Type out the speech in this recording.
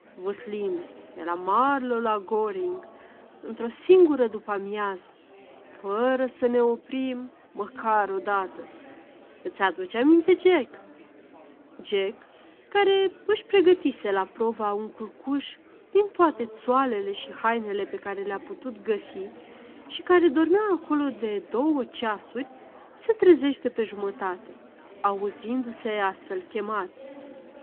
văslind de la Marlow la Goring, într-o singură după amiază, fără să ne oprim măcar o dată. Îți aduce aminte, Jack? Jack, care își pregătise la prova un culcuș din toate țoalele și hainele pe care le-a putut găsi și care dormea acolo de două ceasuri, se trezește pe jumătate, auzindu-se astfel chemat.